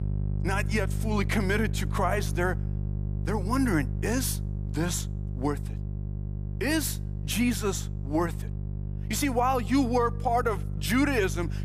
not yet fully committed to Christ. They're they're wondering is this worth it? Is jesus worth it you see while you were part of judaism